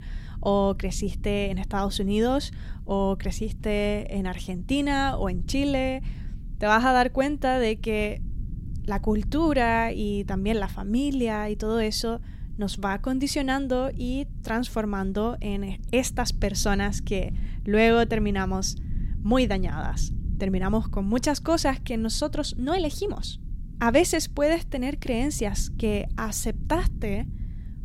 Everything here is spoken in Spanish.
o creciste en Estados Unidos o creciste en Argentina o en Chile. Te vas a dar cuenta de que la cultura y también la familia y todo eso nos va condicionando y transformando en estas personas que luego terminamos muy dañadas. Terminamos con muchas cosas que nosotros no elegimos. A veces puedes tener creencias que aceptaste